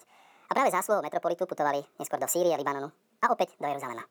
A práve zásluhou metropolitu putovali neskôr do Sýrie, Libanonu a opäť do Jeruzalema.